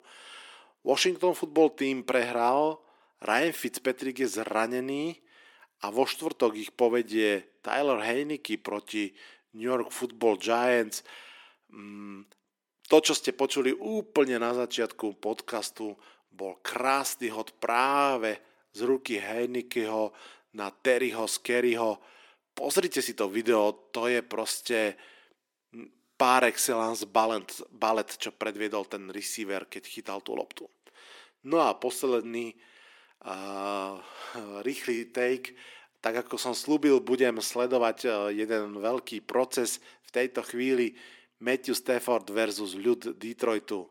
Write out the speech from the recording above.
Washington Football Team prehral, Ryan Fitzpatrick je zranený a vo štvrtok ich povedie Tyler Heineke proti New York Football Giants. To, čo ste počuli úplne na začiatku podcastu, bol krásny hod práve z ruky Heinekeho, na Terryho z Kerryho. Pozrite si to video, to je proste pár excellence balance, balet, čo predviedol ten receiver, keď chytal tú loptu. No a posledný uh, rýchly take. Tak ako som slúbil, budem sledovať jeden veľký proces v tejto chvíli Matthew Stafford vs. Ľud Detroitu 1-0.